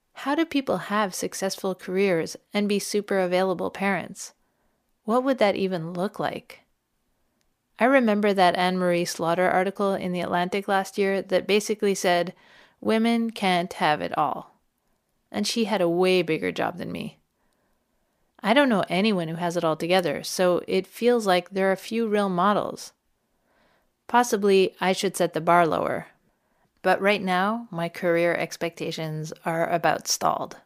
How do people have successful careers and be super available parents? What would that even look like? I remember that Anne Marie Slaughter article in The Atlantic last year that basically said, Women can't have it all. And she had a way bigger job than me. I don't know anyone who has it all together, so it feels like there are few real models. Possibly I should set the bar lower, but right now my career expectations are about stalled.